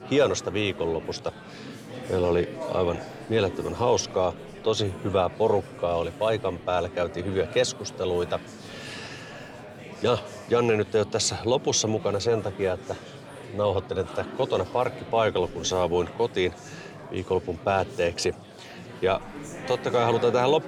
hienosta viikonlopusta. Meillä oli aivan mielettömän hauskaa, tosi hyvää porukkaa, oli paikan päällä, käytiin hyviä keskusteluita. Ja Janne nyt ei ole tässä lopussa mukana sen takia, että nauhoittelen tätä kotona parkkipaikalla, kun saavuin kotiin viikonlopun päätteeksi. Ja totta kai halutaan tähän